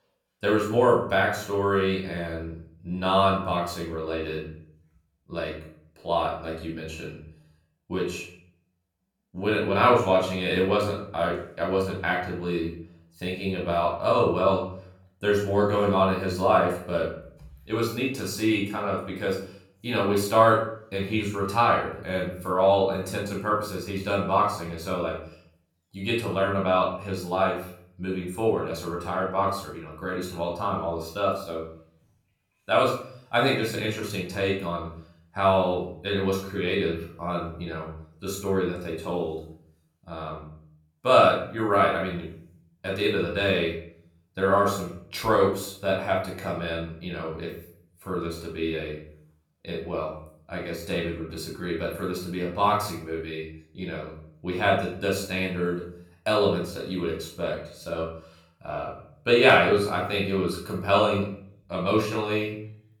there was more backstory and non-boxing related, like plot, like you mentioned, which, when it, when I was watching it, it wasn't I I wasn't actively thinking about oh well, there's more going on in his life, but. It was neat to see, kind of, because you know we start and he's retired, and for all intents and purposes, he's done boxing, and so like you get to learn about his life moving forward as a retired boxer. You know, greatest of all time, all this stuff. So that was, I think, just an interesting take on how and it was creative on you know the story that they told. Um, but you're right. I mean, at the end of the day, there are some tropes that have to come in, you know, if for this to be a it well, I guess David would disagree, but for this to be a boxing movie, you know, we had the, the standard elements that you would expect. So uh, but yeah it was I think it was compelling emotionally